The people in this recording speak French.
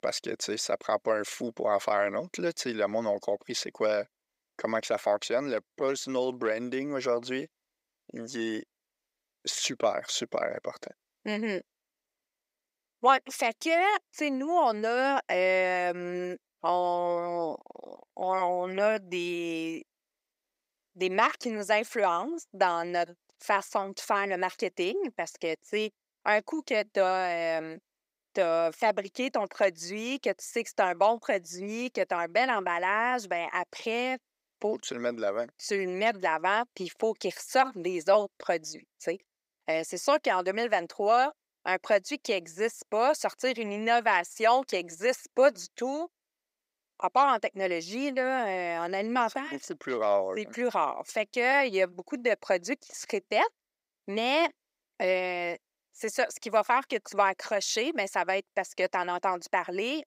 parce que tu sais, ça prend pas un fou pour en faire un autre. Tu le monde a compris c'est quoi, comment que ça fonctionne. Le personal branding aujourd'hui, il est. Super, super important. Mm-hmm. Ouais, fait que, tu sais, nous, on a, euh, on, on a des, des marques qui nous influencent dans notre façon de faire le marketing parce que, tu sais, un coup que tu as euh, fabriqué ton produit, que tu sais que c'est un bon produit, que tu as un bel emballage, ben après, tu le mets de l'avant. Tu le mets de l'avant, puis il faut qu'il ressorte des autres produits, tu sais. Euh, c'est sûr qu'en 2023, un produit qui n'existe pas, sortir une innovation qui n'existe pas du tout, à part en technologie, là, euh, en alimentaire. C'est plus, c'est plus rare. C'est plus rare. Fait que il y a beaucoup de produits qui se répètent, mais euh, c'est ça. Ce qui va faire que tu vas accrocher, mais ça va être parce que tu en as entendu parler.